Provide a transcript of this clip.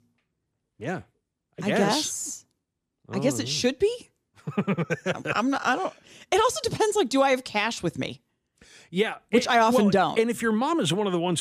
Yeah, I, I guess. guess. Oh, I guess it yeah. should be. I'm not, I don't it also depends like do I have cash with me. Yeah, which and, I often well, don't. And if your mom is one of the